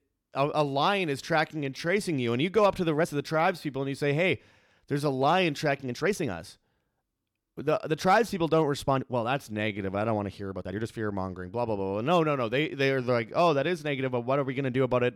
a, a lion is tracking and tracing you, and you go up to the rest of the tribe's people and you say, "Hey, there's a lion tracking and tracing us." The, the tribes people don't respond, well, that's negative. I don't want to hear about that. You're just fear mongering, blah, blah, blah, blah. No, no, no. They, they are like, oh, that is negative, but what are we going to do about it?